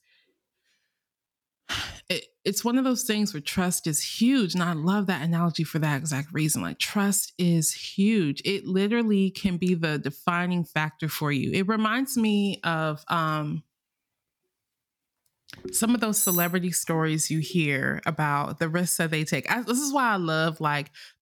it, it's one of those things where trust is huge, and I love that analogy for that exact reason. Like trust is huge; it literally can be the defining factor for you. It reminds me of um, some of those celebrity stories you hear about the risks that they take. I, this is why I love like